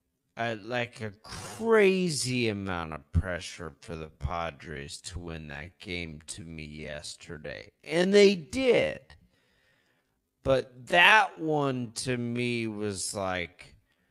Like a crazy amount of pressure for the Padres to win that game to me yesterday. And they did. But that one to me was like